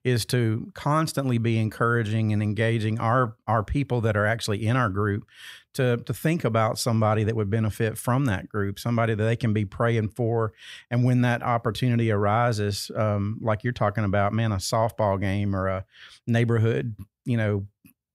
is to constantly be encouraging and engaging our our people that are actually in our group to to think about somebody that would benefit from that group, somebody that they can be praying for and when that opportunity arises, um like you're talking about man a softball game or a neighborhood, you know,